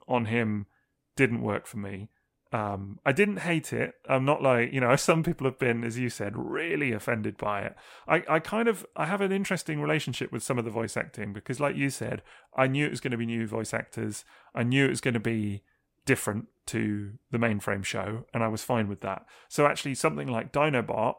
on him didn't work for me. Um, I didn't hate it. I'm not like you know. Some people have been, as you said, really offended by it. I I kind of I have an interesting relationship with some of the voice acting because, like you said, I knew it was going to be new voice actors. I knew it was going to be different to the mainframe show, and I was fine with that. So actually, something like Dinobot,